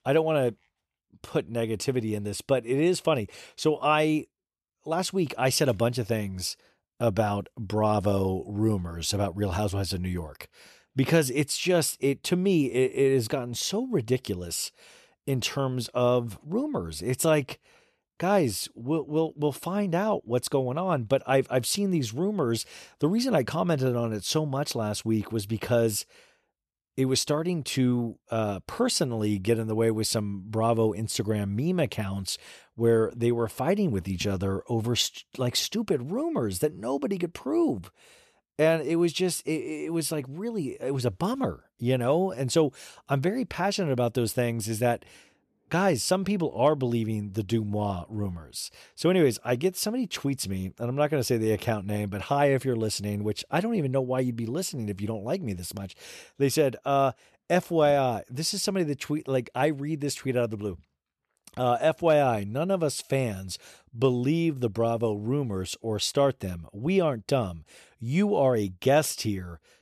I don't want to put negativity in this but it is funny. So I last week I said a bunch of things about bravo rumors about real housewives of New York. Because it's just it to me it, it has gotten so ridiculous in terms of rumors. It's like guys, we'll we'll we'll find out what's going on, but I I've, I've seen these rumors. The reason I commented on it so much last week was because it was starting to uh, personally get in the way with some Bravo Instagram meme accounts where they were fighting with each other over st- like stupid rumors that nobody could prove. And it was just, it, it was like really, it was a bummer, you know? And so I'm very passionate about those things is that. Guys, some people are believing the Dumois rumors. So, anyways, I get somebody tweets me, and I'm not going to say the account name, but hi, if you're listening, which I don't even know why you'd be listening if you don't like me this much. They said, uh, FYI, this is somebody that tweet, like, I read this tweet out of the blue. Uh FYI, none of us fans believe the bravo rumors or start them. We aren't dumb. You are a guest here,